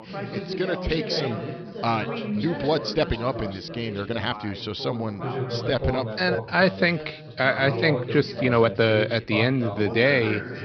it's gonna take some uh new blood stepping up in this game. They're gonna have to, so someone stepping up for- And I think I think just, you know, at the at the end of the day,